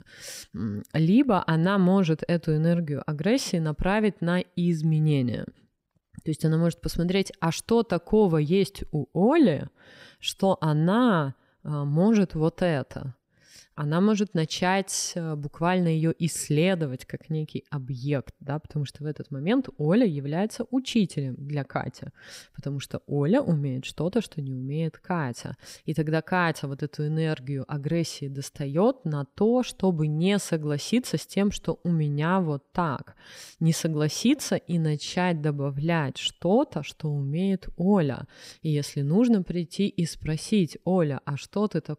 Либо она может эту энергию агрессии направить на изменения. То есть она может посмотреть, а что такого есть у Оли, что она может вот это она может начать буквально ее исследовать как некий объект, да, потому что в этот момент Оля является учителем для Катя, потому что Оля умеет что-то, что не умеет Катя. И тогда Катя вот эту энергию агрессии достает на то, чтобы не согласиться с тем, что у меня вот так. Не согласиться и начать добавлять что-то, что умеет Оля. И если нужно прийти и спросить, Оля, а что ты